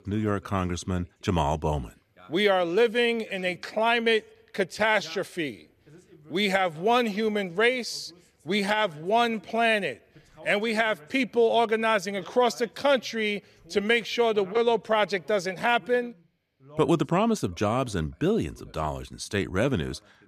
New York Congressman Jamal Bowman. We are living in a climate catastrophe. We have one human race. We have one planet. And we have people organizing across the country to make sure the Willow Project doesn't happen. But with the promise of jobs and billions of dollars in state revenues,